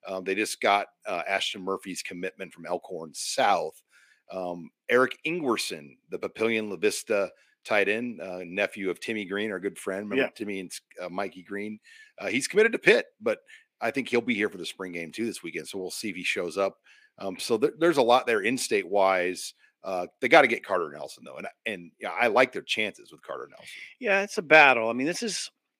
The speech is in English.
Mm-hmm. Um, they just got uh, Ashton Murphy's commitment from Elkhorn South. Um, Eric Ingwersen, the Papillion La Vista tight end, uh, nephew of Timmy Green, our good friend, remember yeah. Timmy and uh, Mikey Green? Uh, he's committed to Pitt, but I think he'll be here for the spring game too this weekend. So we'll see if he shows up. Um, so th- there's a lot there in state wise. Uh, they got to get Carter Nelson though and and yeah, I like their chances with Carter Nelson. Yeah, it's a battle. I mean this is